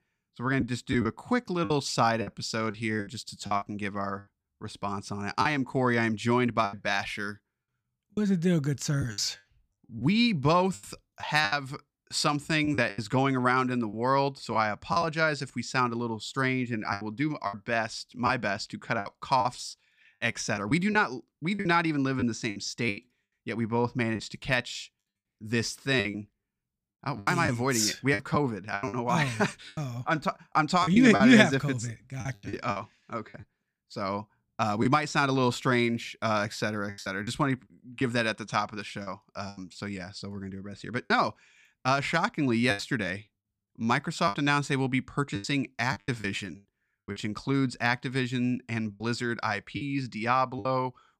So we're going to just do a quick little side episode here just to talk and give our response on it. I am Corey. I am joined by Basher. What's it deal, good sirs? We both have something that is going around in the world, so I apologize if we sound a little strange, and I will do our best, my best, to cut out coughs, etc. We do not, we do not even live in the same state yet. We both managed to catch this thing. Oh, why Eight. am I avoiding it? We have COVID. I don't know why. Oh, oh. I'm, ta- I'm talking oh, you, about you it have as if COVID. it's gotcha. Oh, okay. So. Uh, we might sound a little strange, uh, et cetera, et cetera. Just want to give that at the top of the show. Um, so, yeah, so we're going to do a rest here. But no, uh, shockingly, yesterday, Microsoft announced they will be purchasing Activision, which includes Activision and Blizzard IPs, Diablo,